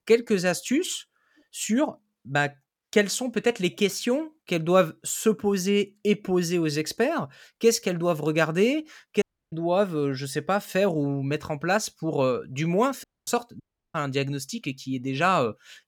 quelques astuces sur bah, quelles sont peut-être les questions qu'elles doivent se poser et poser aux experts Qu'est-ce qu'elles doivent regarder Qu'est-ce qu'elles doivent, euh, je sais pas, faire ou mettre en place pour euh, du moins faire sorte un diagnostic qui est déjà,